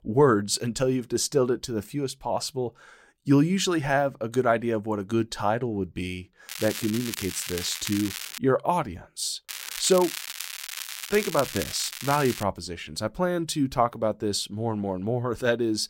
words until you've distilled it to the fewest possible, you'll usually have a good idea of what a good title would be that communicates this to your audience. So, Think about this value propositions. I plan to talk about this more and more and more. That is